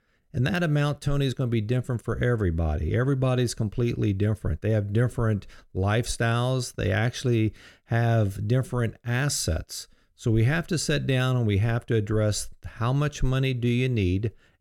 And that amount, Tony, is going to be different for everybody. Everybody's completely different. They have different lifestyles. They actually have different assets. So we have to sit down and we have to address how much money do you need?